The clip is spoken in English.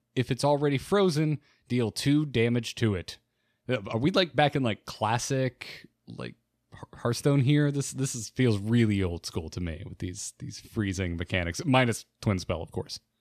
if it's already frozen, deal 2 damage to it. Are we like back in like classic like hearthstone here this this is feels really old school to me with these these freezing mechanics minus twin spell of course